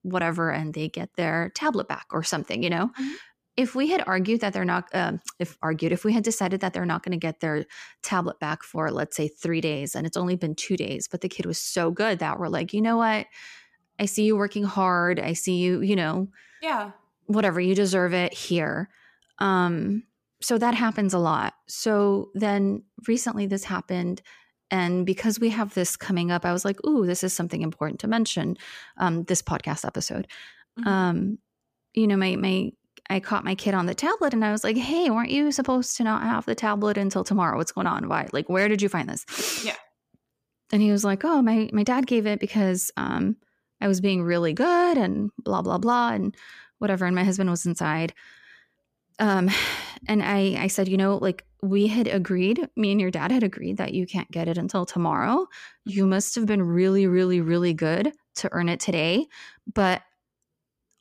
whatever, and they get their tablet back or something, you know? Mm-hmm. If we had argued that they're not, um, if argued, if we had decided that they're not going to get their tablet back for, let's say, three days, and it's only been two days, but the kid was so good that we're like, you know what? i see you working hard i see you you know yeah whatever you deserve it here um so that happens a lot so then recently this happened and because we have this coming up i was like ooh this is something important to mention um, this podcast episode mm-hmm. um you know my my i caught my kid on the tablet and i was like hey weren't you supposed to not have the tablet until tomorrow what's going on why like where did you find this yeah and he was like oh my my dad gave it because um I was being really good and blah, blah, blah, and whatever. And my husband was inside. Um, and I, I said, you know, like we had agreed, me and your dad had agreed that you can't get it until tomorrow. You must have been really, really, really good to earn it today. But